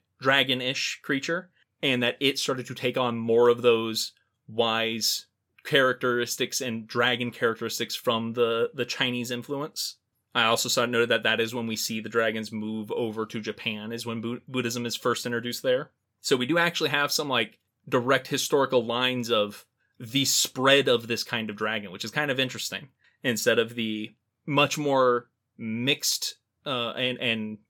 dragon-ish creature and that it started to take on more of those wise characteristics and dragon characteristics from the the chinese influence i also noted that that is when we see the dragon's move over to japan is when buddhism is first introduced there so we do actually have some like direct historical lines of the spread of this kind of dragon which is kind of interesting instead of the much more mixed uh, and and